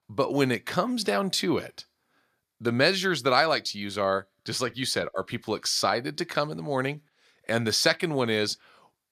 but when it comes down to it the measures that i like to use are just like you said are people excited to come in the morning and the second one is